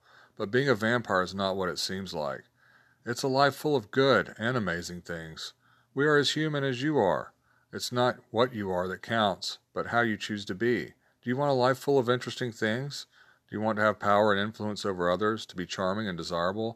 But being a vampire is not what it seems like. It's a life full of good and amazing things. We are as human as you are. It's not what you are that counts, but how you choose to be. Do you want a life full of interesting things? you want to have power and influence over others to be charming and desirable